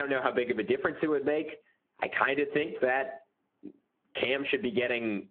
don't know how big of a difference it would make. I kind of think that Cam should be getting.